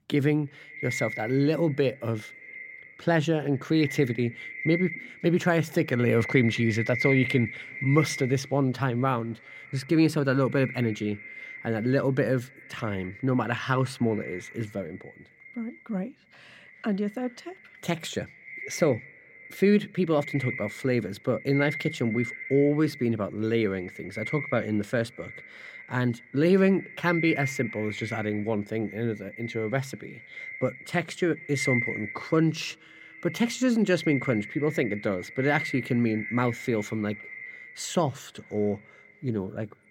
Giving yourself that little bit of. Pleasure and creativity. Maybe, maybe try a thicker layer of cream cheese if that's all you can muster this one time round. Just giving yourself a little bit of energy and that little bit of time, no matter how small it is, is very important. Right, great. And your third tip? Texture. So, food people often talk about flavors, but in Life Kitchen, we've always been about layering things. I talk about it in the first book, and layering can be as simple as just adding one thing into a recipe. But texture is so important. Crunch. But texture doesn't just mean crunch. People think it does, but it actually can mean mouthfeel from like soft or, you know, like